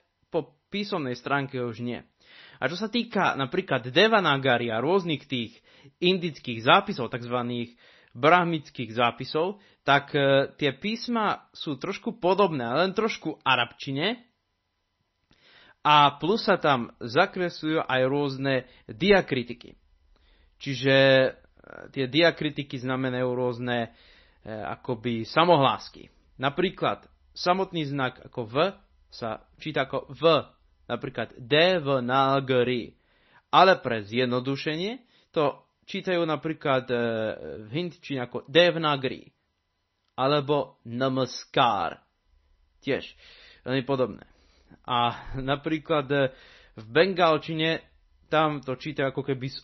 po písomnej stránke už nie. A čo sa týka napríklad Devanagari a rôznych tých indických zápisov, takzvaných brahmických zápisov, tak tie písma sú trošku podobné, len trošku arabčine a plus sa tam zakresujú aj rôzne diakritiky. Čiže tie diakritiky znamenajú rôzne akoby samohlásky. Napríklad samotný znak ako V sa číta ako V, Napríklad DEV Ale pre zjednodušenie to čítajú napríklad v hindčine ako DEV NAGRI. Alebo NAMSKAR. Tiež. Podobné. A napríklad v Bengálčine tam to čítajú ako keby S